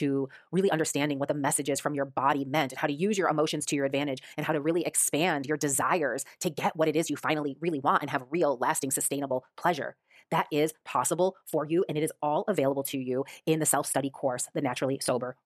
Really understanding what the messages from your body meant and how to use your emotions to your advantage and how to really expand your desires to get what it is you finally really want and have real, lasting, sustainable pleasure. That is possible for you. And it is all available to you in the self study course, The Naturally Sober